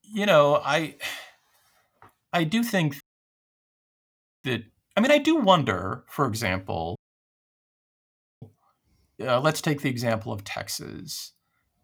you know, I I do think that I mean I do wonder, for example, uh, let's take the example of Texas.